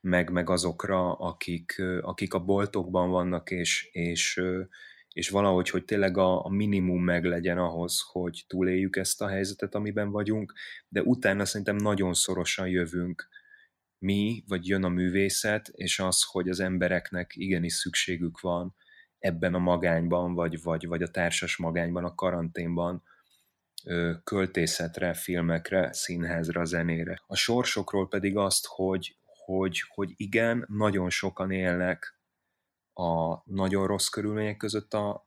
meg, meg azokra, akik, akik a boltokban vannak, és, és, és valahogy, hogy tényleg a, a minimum meg legyen ahhoz, hogy túléljük ezt a helyzetet, amiben vagyunk, de utána szerintem nagyon szorosan jövünk mi, vagy jön a művészet, és az, hogy az embereknek igenis szükségük van ebben a magányban, vagy, vagy, vagy a társas magányban, a karanténban, költészetre, filmekre, színházra, zenére. A sorsokról pedig azt, hogy, hogy, hogy igen, nagyon sokan élnek a nagyon rossz körülmények között, a,